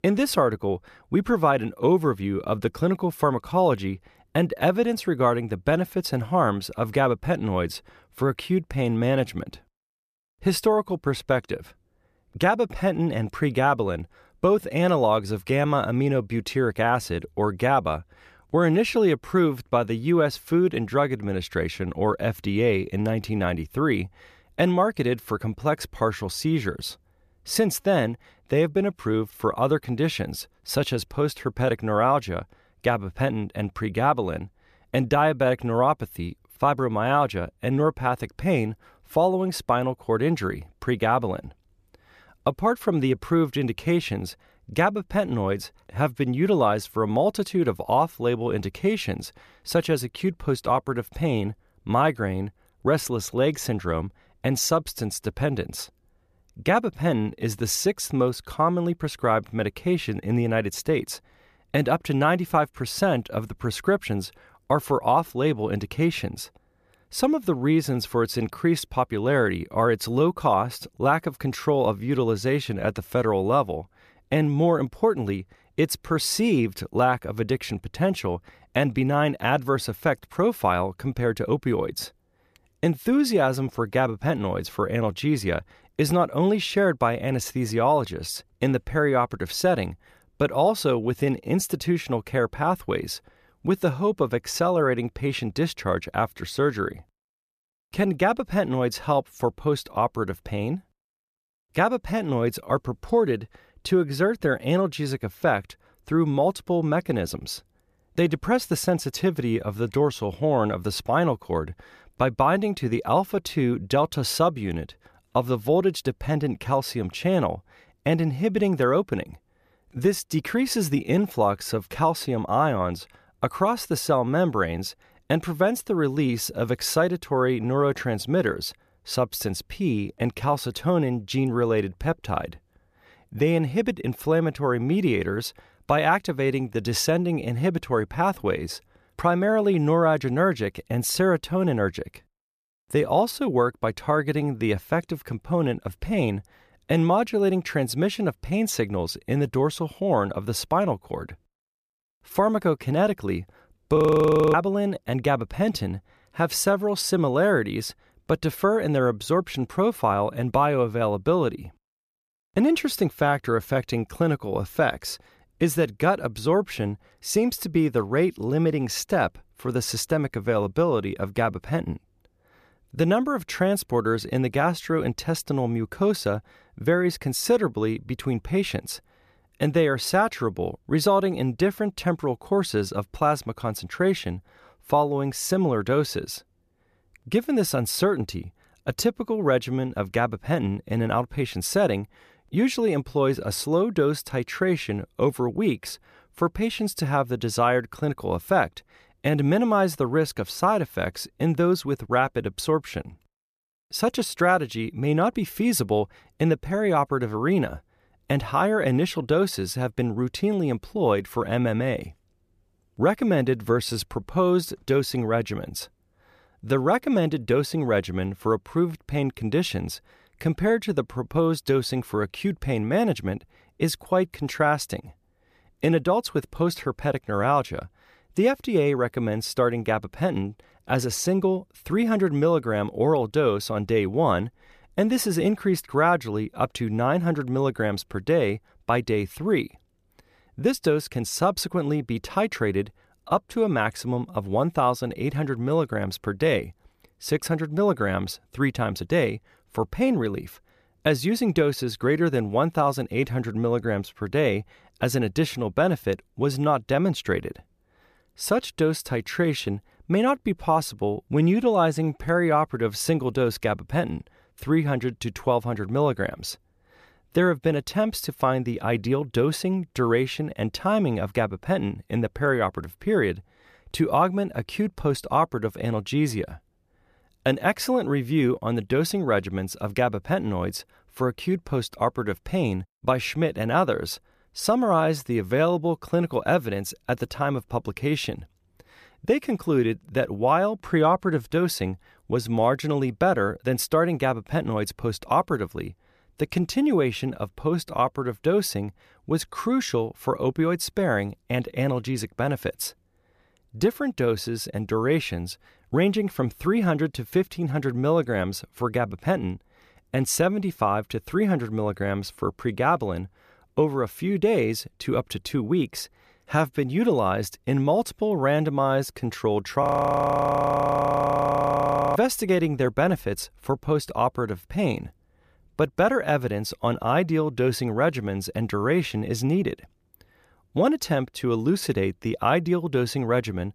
In this article, we provide an overview of the clinical pharmacology and evidence regarding the benefits and harms of gabapentinoids for acute pain management. Historical perspective Gabapentin and pregabalin. Both analogs of gamma-aminobutyric acid or GABA were initially approved by the US Food and Drug Administration or FDA in 1993 and marketed for complex partial seizures. Since then, they have been approved for other conditions such as postherpetic neuralgia, gabapentin and pregabalin, and diabetic neuropathy, fibromyalgia, and neuropathic pain following spinal cord injury. Pregabalin Apart from the approved indications, gabapentinoids have been utilized for a multitude of off-label indications, such as acute postoperative pain, migraine, restless leg syndrome, and substance dependence. Gabapentin is the sixth most commonly prescribed medication in the United States, and up to 95% of the prescriptions are for off-label indications. Some of the reasons for its increased popularity are its low cost, lack of control of utilization at the federal level, and, more importantly, its "perceived" lack of addiction potential and benign adverse effect profile compared to opioids. Enthusiasm for gabapentinoids for analgesia is not only shared by anesthesiologists in the perioperative setting but also within institutional care pathways with the hope of accelerating patient discharge after surgery can gabapentinoids help for postoperative pain gabapentinoids are purported to exert their analgesic effect through multiple mechanisms they depress the sensitivity of the dorsal horn of the spinal cord by binding to the alpha 2 delta subunit of the voltage dependent calcium channel and inhibiting their opening this decreases the influx of calcium ions across the cell membranes and prevents the release of excitatory neurotransmitters substance p and calcitonin gene related peptide they inhibit inflammatory mediators by activating the descending inhibitory pathways primarily noradrenergic and serotoninergic they also work by targeting the affective component of pain and modulating transmission of pain signals in the dorsal horn of the spinal cord Pharmacokinetically, both pregabalin and gabapentin have several similarities but differ in their absorption profile and bioavailability. An interesting factor affecting clinical effects is that gut absorption seems to be the rate limiting step for the systemic availability of gabapentin. The number of transporters in the gastrointestinal mucosa varies considerably between patients. And they are saturable, resulting in different temporal courses of plasma concentration following similar doses. Given this uncertainty, a typical regimen of gabapentin in an outpatient setting usually employs a slow dose titration over weeks for patients to have the desired clinical effect and minimize the risk of side effects in those with rapid absorption. Such a strategy may not be feasible in the perioperative arena and higher initial doses have been routinely employed for MMA. Recommended versus proposed dosing regimens. The recommended dosing regimen for approved pain conditions compared to the proposed dosing for acute pain management is quite contrasting. In adults with postherpetic neuralgia, the FDA recommends starting gabapentin as a single 300 mg oral dose on day 1, and this is increased gradually up to 900 mg per day by day three. This dose can subsequently be titrated up to a maximum of 1,800 mg per day, 600 mg three times a day, for pain relief, as using doses greater than 1,800 mg per day as an additional benefit was not demonstrated. Such dose titration may not be possible when utilizing perioperative single dose gabapentin. 300 to 1200 milligrams there have been attempts to find the ideal dosing duration and timing of gabapentin in the perioperative period to augment acute postoperative analgesia an excellent review on the dosing regimens of gabapentinoids for acute postoperative pain by schmidt and others summarized the available clinical evidence at the time of publication they concluded that while preoperative dosing was marginally better than starting gabapentinoids postoperatively, the continuation of postoperative dosing was crucial for opioid sparing and analgesic benefits. Different doses and durations ranging from three hundred to fifteen hundred milligrams for gabapentin and seventy five to three hundred milligrams for pregabalin over a few days to up to two weeks have been utilized in multiple randomized controlled trials, investigating their benefits for postoperative pain. But better evidence on ideal dosing regimens and duration is needed. One attempt to elucidate the ideal dosing regimen